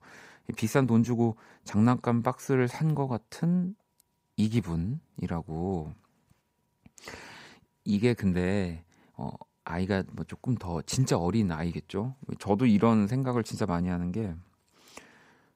비싼 돈 주고 장난감 박스를 산것 같은 이 기분이라고 이게 근데 어떤 아이가 뭐 조금 더 진짜 어린 아이겠죠. 저도 이런 생각을 진짜 많이 하는 게,